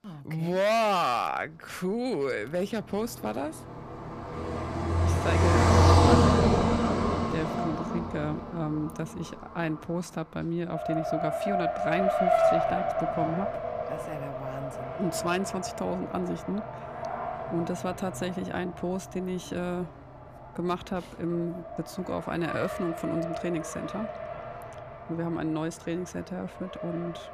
okay. wow cool welcher Post war das ich zeige äh, gerade der Frederike ähm, dass ich einen Post habe bei mir auf den ich sogar 453 Likes bekommen habe das ist ja der Wahnsinn. Und 22.000 Ansichten. Und das war tatsächlich ein Post, den ich äh, gemacht habe in Bezug auf eine Eröffnung von unserem Trainingscenter. Also wir haben ein neues Trainingscenter eröffnet und,